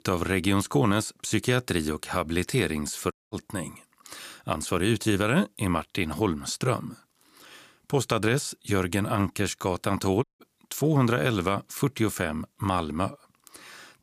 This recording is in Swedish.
av Region Skånes psykiatri och habiliteringsförvaltning. Ansvarig utgivare är Martin Holmström. Postadress Jörgen Ankersgatan 12, 211 45 Malmö.